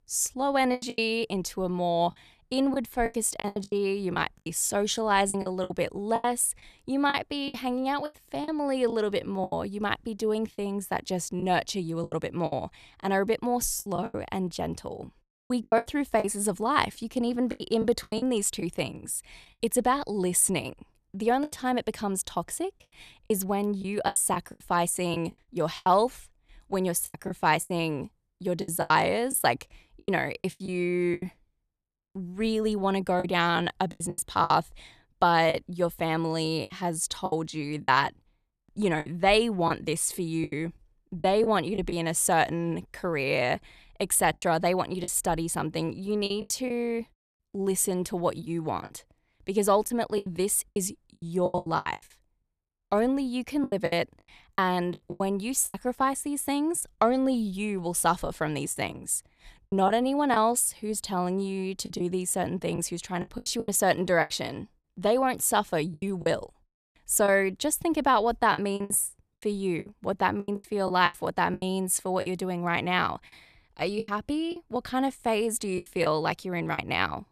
slow energy into a more inward focused energy. You might be socializing a little bit less. You might be hanging out with family a little bit more. You might be doing things that just nurture you a little bit more and are a bit more slow and gentle. We go through phases of life. You can even be in between these two things. It's about listening. The only time it becomes toxic is when you are sacrificing your health, when you're sacrificing your desires like you know if you really want to go down a business path but your family has told you that you know they want this for you they want you to be in a certain career etc they want you to study something you need to listen to what you want because ultimately this is your life only you can live it and when you sacrifice these things, only you will suffer from these things. Not anyone else who's telling you to do these certain things, who's trying to push you in a certain direction. They won't suffer, you will. So just think about what that means for you, what that means for your life, what that means for what you're doing right now. Are you happy? What kind of phase do you feel like you're in right now?